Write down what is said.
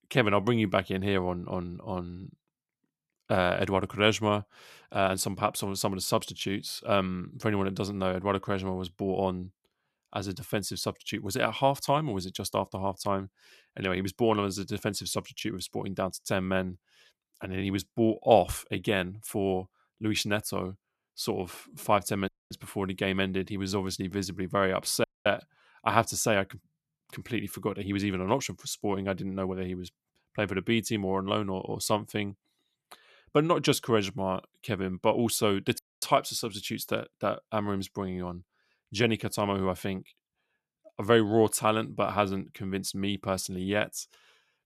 Kevin, I'll bring you back in here on on on. Uh, Eduardo Corejma uh, and some perhaps some of, some of the substitutes. Um, for anyone that doesn't know, Eduardo Corejma was bought on as a defensive substitute. Was it at half time or was it just after half time? Anyway, he was born on as a defensive substitute with sporting down to 10 men. And then he was bought off again for Luis Neto, sort of five, 10 minutes before the game ended. He was obviously visibly very upset. I have to say, I completely forgot that he was even an option for sporting. I didn't know whether he was playing for the B team or on loan or, or something but not just Karege Kevin but also the types of substitutes that that Amarim's bringing on Jenny Katama who I think a very raw talent but hasn't convinced me personally yet